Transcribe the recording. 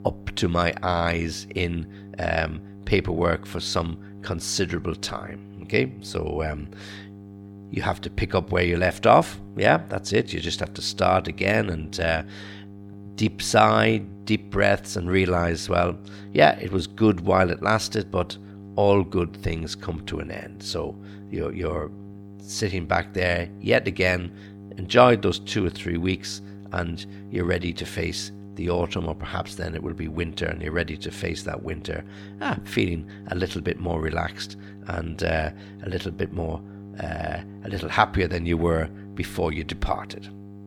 up to my eyes in um, paperwork for some considerable time. Okay, so. Um, you have to pick up where you left off, yeah, that's it. You just have to start again and uh, deep sigh, deep breaths and realize well, yeah, it was good while it lasted, but all good things come to an end. so you you're sitting back there yet again enjoyed those two or three weeks and you're ready to face the autumn or perhaps then it will be winter and you're ready to face that winter. Ah, feeling a little bit more relaxed and uh, a little bit more. Uh, a little happier than you were before you departed.